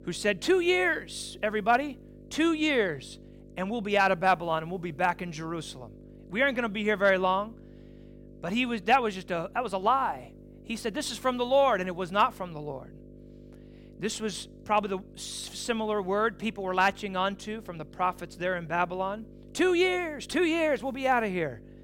who said two years everybody two years and we'll be out of babylon and we'll be back in jerusalem we aren't going to be here very long but he was that was just a that was a lie he said this is from the lord and it was not from the lord this was probably the similar word people were latching onto from the prophets there in babylon two years two years we'll be out of here